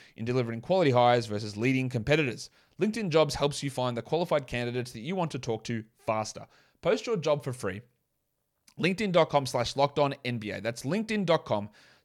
in delivering quality hires versus leading competitors. linkedin jobs helps you find the qualified candidates that you want to talk to faster. post your job for free. linkedin.com slash locked on nba. that's linkedin.com